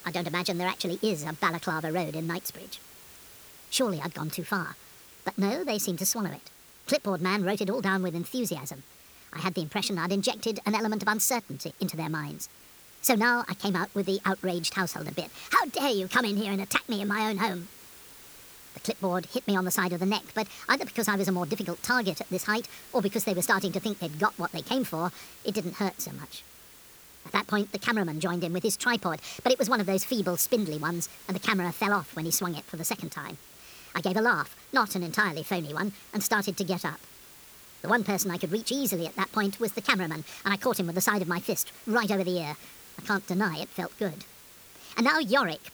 I don't imagine there actually is a balaclava road in Knightsbridge. Surely I'd gone too far but no they seemed to swallow it clipboard man wrote it all down with enthusiasm i had the impression i'd injected an element of uncertainty into their minds so now i came out with the outraged household a bit how dare you come in here and attack me in my own home the clipboard hit me on the side of the neck, but either because I was a more difficult target at this height, or because they were starting to think they'd got what they came for, it didn't hurt so much. At that point, the cameraman joined in with his tripod, but it was one of those feeble, spindly ones, and the camera fell off when he swung it for the second time. I gave a laugh, not an entirely phony one, and started to get up. The one person I could reach easily at that point was the cameraman, and I caught him with the side of my fist right over the ear. I can't deny it felt good. And now Yorick